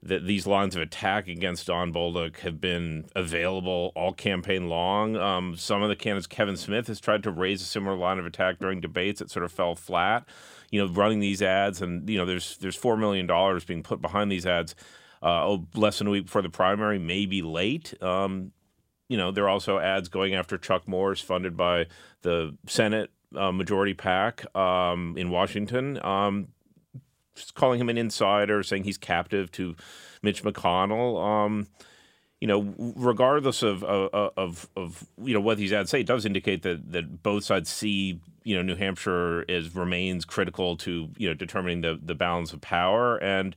that these lines of attack against Don Bolduc have been available all campaign long. Um, some of the candidates, Kevin Smith, has tried to raise a similar line of attack during debates that sort of fell flat. You know, running these ads, and you know, there's there's four million dollars being put behind these ads. Uh, oh, less than a week before the primary, maybe late. Um, you know, there are also ads going after Chuck Morris, funded by the Senate uh, majority pack um, in Washington, um, just calling him an insider, saying he's captive to Mitch McConnell um, you know, regardless of, of, of, of you know, what these ads say, it does indicate that, that both sides see you know New Hampshire is, remains critical to you know, determining the, the balance of power. And